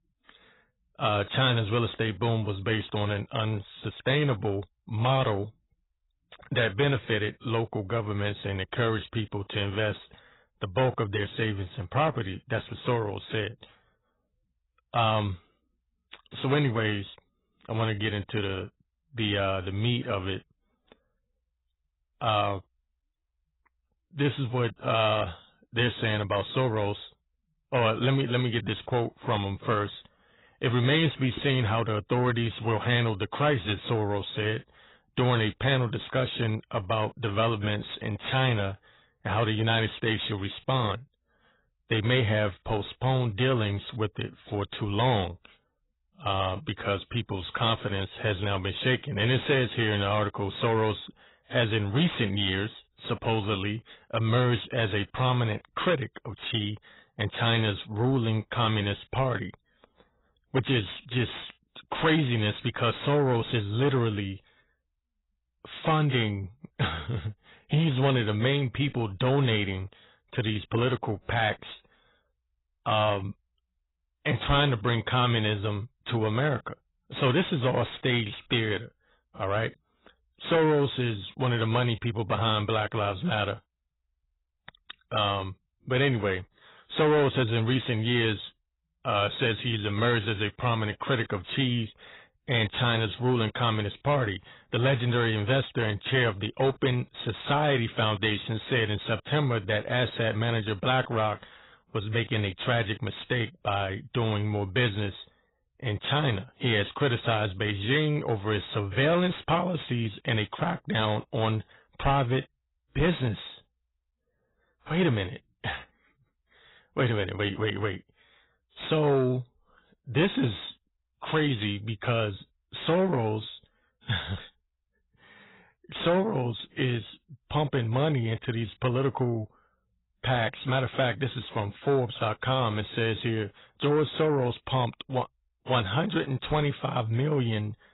Uh, China's real estate boom was based on an unsustainable model that benefited local governments and encouraged people to invest the bulk of their savings in property. That's what Soros said. Um, so, anyways, I want to get into the the uh, the meat of it. Uh, this is what uh, they're saying about Soros. Oh, let me let me get this quote from them first. It remains to be seen how the authorities will handle the crisis, Soros said, during a panel discussion about developments in China and how the United States should respond. They may have postponed dealings with it for too long. Uh, because people's confidence has now been shaken, and it says here in the article, Soros has, in recent years, supposedly emerged as a prominent critic of Xi and China's ruling Communist Party, which is just craziness. Because Soros is literally funding; he's one of the main people donating to these political packs, um, and trying to bring communism. To America. So this is all stage theater, all right? Soros is one of the money people behind Black Lives Matter. Um, but anyway, Soros has in recent years uh says he's emerged as a prominent critic of Cheese and China's ruling Communist Party. The legendary investor and chair of the Open Society Foundation said in September that asset manager BlackRock was making a tragic mistake by doing more business. In China, he has criticized Beijing over his surveillance policies and a crackdown on private business. Wait a minute, wait a minute, wait, wait, wait. So, this is crazy because Soros, Soros is pumping money into these political packs. Matter of fact, this is from Forbes.com. It says here George Soros pumped one. One hundred and twenty-five million